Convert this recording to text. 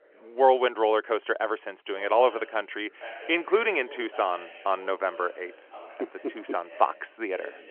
whirlwind roller coaster ever since, doing it all over the country, including in Tucson on November 8th at the Tucson Fox Theater.